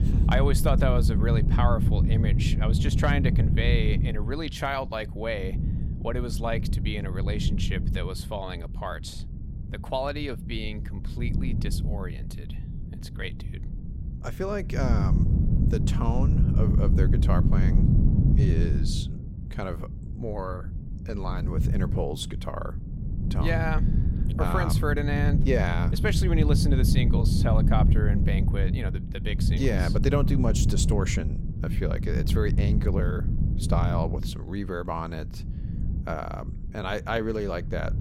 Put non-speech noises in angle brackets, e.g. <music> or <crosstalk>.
<laughs> i always thought that was a really powerful image i was just trying to convey in a really childlike way what it was like to be in a relationship that was falling apart. The quality of being completely disoriented—it's great, dude. I feel like um, the tone of, of their guitar playing is kind of more in line with Interpol's guitar tone. Yeah, or um, Franz Ferdinand. Yeah, especially when you listen to the singles, Helicopter and Banquet. You know, the, the big singles. Yeah, but they don't do much distortion. I feel like it's very angular style with some reverb on it, um, and I I really like that